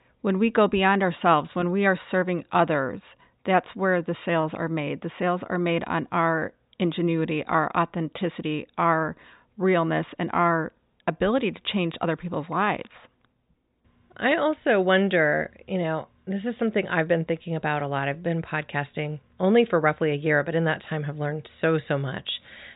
when we go beyond ourselves when we are serving others that's where the sales are made the sales are made on our ingenuity our authenticity our realness and our ability to change other people's lives i also wonder you know this is something i've been thinking about a lot i've been podcasting only for roughly a year but in that time have learned so so much